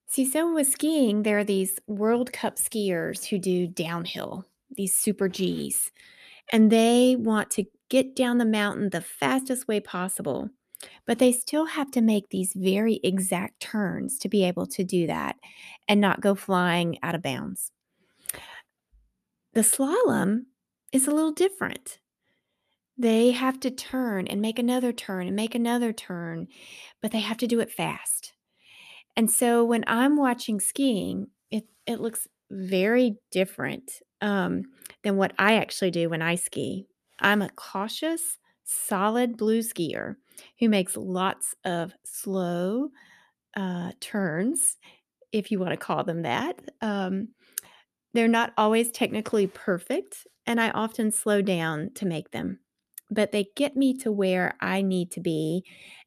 See, so with skiing there are these world cup skiers who do downhill these super Gs and they want to get down the mountain the fastest way possible but they still have to make these very exact turns to be able to do that and not go flying out of bounds the slalom is a little different they have to turn and make another turn and make another turn but they have to do it fast and so, when I'm watching skiing, it, it looks very different um, than what I actually do when I ski. I'm a cautious, solid blue skier who makes lots of slow uh, turns, if you want to call them that. Um, they're not always technically perfect, and I often slow down to make them, but they get me to where I need to be